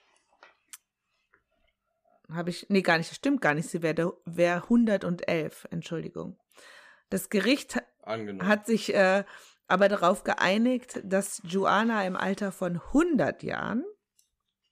Habe ich, nee, gar nicht, das stimmt gar nicht. Sie wäre wär 111, Entschuldigung. Das Gericht Angenommen. hat sich äh, aber darauf geeinigt, dass Juana im Alter von 100 Jahren,